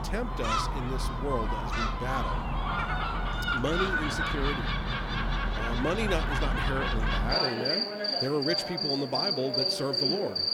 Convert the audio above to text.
tempt us in this world as we battle money insecurity. Uh, money not, is not inherently bad amen there are rich people in the bible that served the lord